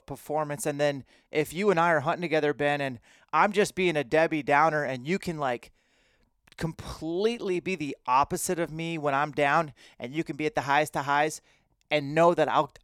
performance. And then if you and I are hunting together, Ben, and I'm just being a Debbie Downer, and you can like completely be the opposite of me when I'm down and you can be at the highest to highs and know that I'll